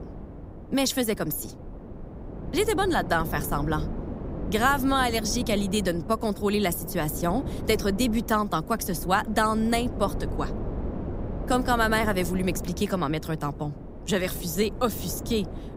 Mais je faisais comme si. J'étais bonne là-dedans, à faire semblant. Gravement allergique à l'idée de ne pas contrôler la situation, d'être débutante en quoi que ce soit, dans n'importe quoi. Comme quand ma mère avait voulu m'expliquer comment mettre un tampon, j'avais refusé, offusqué.